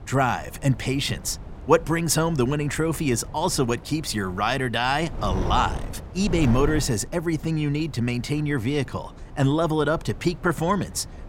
drive, and patience. What brings home the winning trophy is also what keeps your ride or die alive. eBay Motors has everything you need to maintain your vehicle and level it up to peak performance